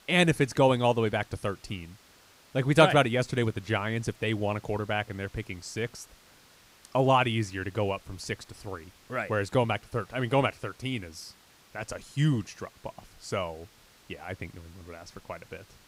and if it's going all the way back to 13. Like we talked right. about it yesterday with the Giants, if they want a quarterback and they're picking sixth, a lot easier to go up from six to three. Right. Whereas going back to 13, I mean, going back to 13 is that's a huge drop off. So, yeah, I think New England would ask for quite a bit.